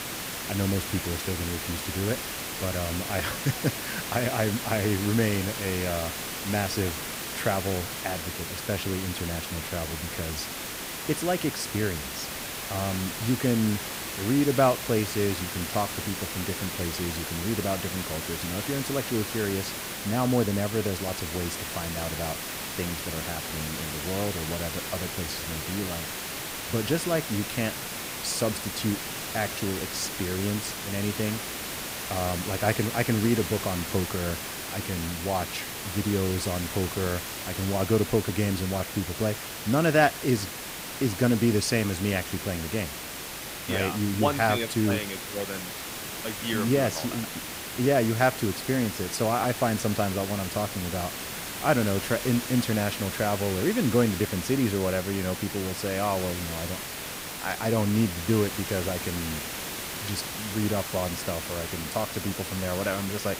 I know most people are still going to refuse to do it, but um, I, I, I I remain a uh, massive travel advocate, especially international travel, because it's like experience. Um, you can read about places you can talk to people from different places you can read about different cultures you know if you're intellectually curious now more than ever there's lots of ways to find out about things that are happening in the world or what other other places may be like but just like you can't substitute actual experience in anything um like I can I can read a book on poker I can watch videos on poker I can walk, go to poker games and watch people play none of that is is gonna be the same as me actually playing the game Right? Yeah. you, you One have thing to of playing is more than a year of yes all that. yeah you have to experience it so I, I find sometimes when i'm talking about i don't know tra- in, international travel or even going to different cities or whatever you know people will say oh well you know i don't I, I don't need to do it because i can just read up on stuff or i can talk to people from there or whatever i'm just